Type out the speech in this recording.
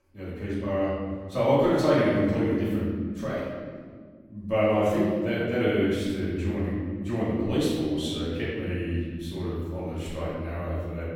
near of Keysborough. So I could have taken a completely different track, but I think that that urge to join join the police force uh, kept me sort of on the straight and narrow for that